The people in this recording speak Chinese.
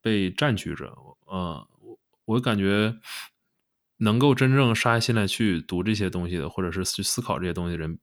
被占据着。嗯、呃、我我感觉能够真正杀下心来去读这些东西的，或者是去思考这些东西的人